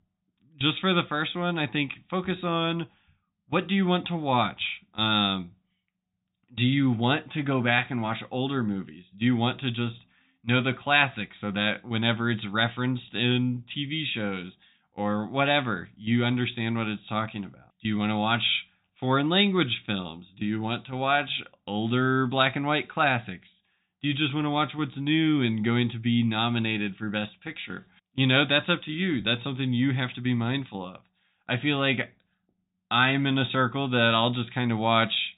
just for the first one i think focus on what do you want to watch um, do you want to go back and watch older movies do you want to just know the classics so that whenever it's referenced in tv shows or whatever you understand what it's talking about do you want to watch foreign language films do you want to watch older black and white classics do you just want to watch what's new and going to be nominated for best picture you know, that's up to you. That's something you have to be mindful of. I feel like I'm in a circle that I'll just kind of watch